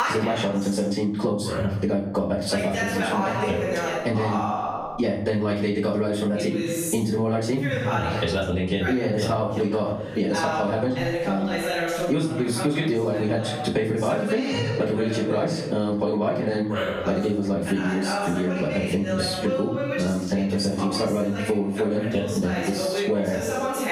then the bike shop on 2017 closed uh-huh. the guy got back to south africa because he was from there okay and then yeah then like they they got the riders from that team into the more large team ah, okay so that's the link in yeah that's yeah. how we got yeah, that's how how it happened. Um it was it was it was a good deal like we had to, to pay for the bike I think. Mm-hmm. Like a really cheap price uh, on the Polygon bike and then like they gave us like free gears, free gear and like everything. It yeah. was pretty cool. Um, and then 2017 we start riding for for then. Yeah. And then it's where